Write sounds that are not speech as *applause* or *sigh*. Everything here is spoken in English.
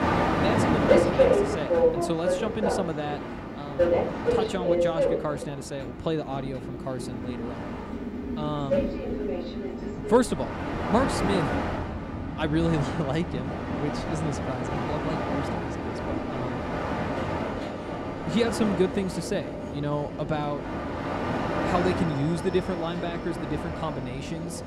and they had some interesting things to say. And so let's jump into some of that. Um, we'll touch on what Joshua Carson had to say. We'll play the audio from Carson later on. Um, first of all, Mark Smith, I really *laughs* like him, which isn't a surprise. I like most of these guys, but um, he had some good things to say, you know, about how they can use the different linebackers, the different combinations.